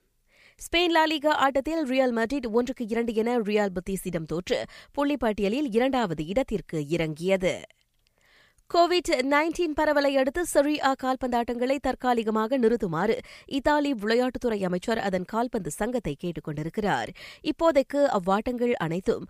Spain La Liga ஆட்டத்தில் real Madrid ஒன்றுக்கு இரண்டு என ரியால் புத்தீஸ் தோற்று புள்ளிப்பட்டியலில் இரண்டாவது இடத்திற்கு இறங்கியது கோவிட் நைன்டீன் பரவலையடுத்து அடுத்து அ ஆ கால்பந்தாட்டங்களை தற்காலிகமாக நிறுத்துமாறு இத்தாலி விளையாட்டுத்துறை அமைச்சர் அதன் கால்பந்து சங்கத்தை கேட்டுக் கொண்டிருக்கிறார் இப்போதைக்கு அவ்வாட்டங்கள் அனைத்தும்